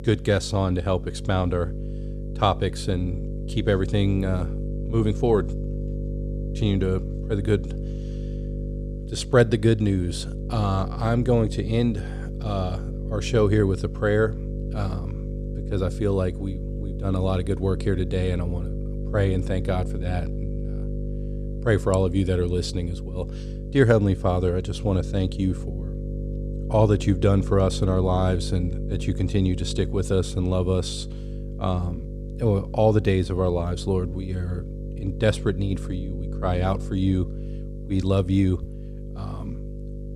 good guests on to help expound our topics and keep everything uh, moving forward. Continue to pray the good to spread the good news. Uh, I'm going to end. Uh, our show here with a prayer, um, because I feel like we we've, we've done a lot of good work here today, and I want to pray and thank God for that. And uh, pray for all of you that are listening as well, dear Heavenly Father. I just want to thank you for all that you've done for us in our lives, and that you continue to stick with us and love us um, all the days of our lives, Lord. We are in desperate need for you. We cry out for you. We love you. Um,